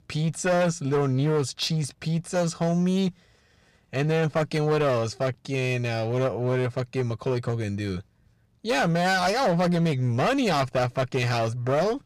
pizzas, little Nero's cheese pizzas, homie, and then fucking what else? Fucking uh, what what did fucking Macaulay Cogan do? Yeah, man. I don't fucking make money off that fucking house, bro.